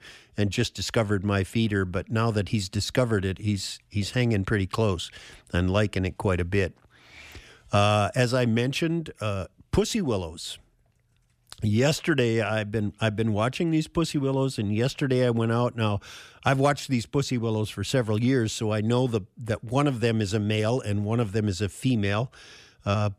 and just discovered my feeder but now that he's discovered it he's he's hanging pretty close and liking it quite a bit uh, as i mentioned uh, pussy willows. Yesterday I've been I've been watching these pussy willows and yesterday I went out. Now, I've watched these pussy willows for several years, so I know the, that one of them is a male and one of them is a female.